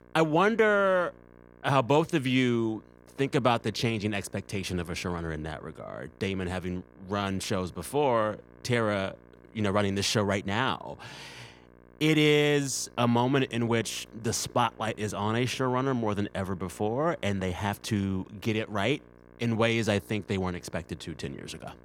I wonder how both of you think about the changing expectation of a showrunner in that regard. Damon having run shows before, Tara, you know, running this show right now. It is a moment in which the spotlight is on a showrunner more than ever before, and they have to get it right in ways I think they weren't expected to 10 years ago.